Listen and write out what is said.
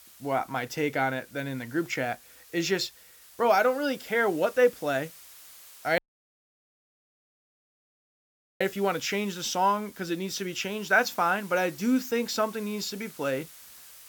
what my take on it than in the group chat. Is just, bro, I don't really care what they play. All right, if you want to change the song because it needs to be changed, that's fine. But I do think something needs to be played.